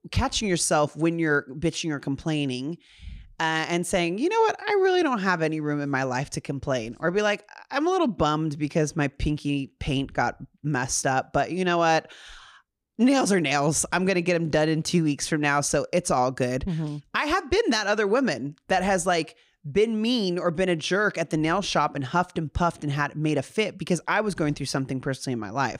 catching yourself when you're bitching or complaining uh, and saying you know what I really don't have any room in my life to complain or be like I'm a little bummed because my pinky paint got messed up but you know what nails are nails i'm gonna get them done in two weeks from now so it's all good mm-hmm. i have been that other woman that has like been mean or been a jerk at the nail shop and huffed and puffed and had made a fit because i was going through something personally in my